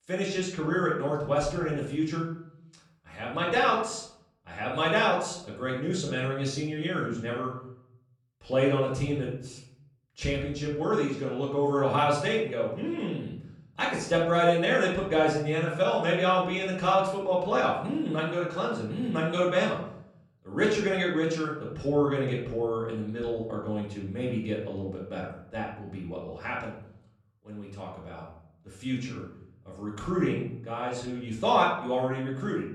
finish his career at Northwestern in the future? I have my doubts. I have my doubts. A Greg Newsom entering his senior year who's never played on a team that's championship worthy is going to look over at Ohio State and go, "Hmm, I could step right in there. They put guys in the NFL. Maybe I'll be in the college football playoff. Hmm, I can go to Clemson. Hmm, I can go to Bama." The rich are going to get richer, the poor are going to get poorer, and the middle are going to maybe get a little bit better. That will be what will happen when we talk about the future of recruiting guys who you thought you already recruited.